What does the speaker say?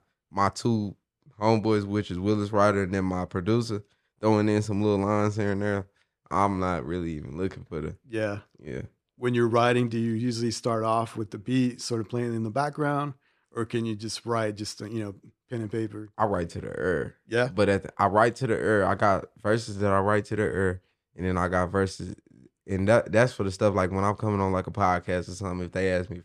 my two homeboys, which is Willis Ryder, and then my producer throwing in some little lines here and there, I'm not really even looking for the. Yeah. Yeah. When you're writing, do you usually start off with the beat sort of playing in the background? Or can you just write just, you know, pen and paper? I write to the er. Yeah. But at the, I write to the err. I got verses that I write to the ear, and then I got verses. And that, that's for the stuff, like when I'm coming on like a podcast or something, if they ask me